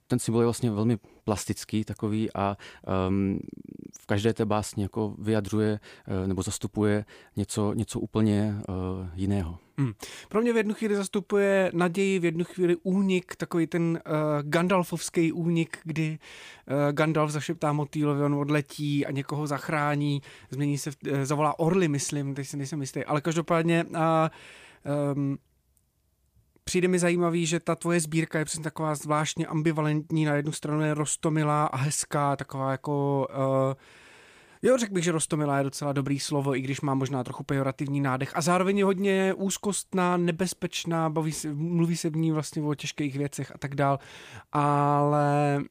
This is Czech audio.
ten symbol je vlastně velmi plastický takový a um, v každé té básně jako vyjadřuje uh, nebo zastupuje něco, něco úplně uh, jiného. Mm. Pro mě v jednu chvíli zastupuje naději, v jednu chvíli únik, takový ten uh, Gandalfovský únik, kdy uh, Gandalf zašeptá motýlovi, on odletí a někoho zachrání, změní se, zavolá orly, myslím, teď si nejsem jistý, ale každopádně a, um, přijde mi zajímavý, že ta tvoje sbírka je přesně taková zvláštně ambivalentní, na jednu stranu je roztomilá a hezká, taková jako... Uh, jo, řekl bych, že Rostomila je docela dobrý slovo, i když má možná trochu pejorativní nádech. A zároveň je hodně úzkostná, nebezpečná, baví se, mluví se v ní vlastně o těžkých věcech a tak dál. Ale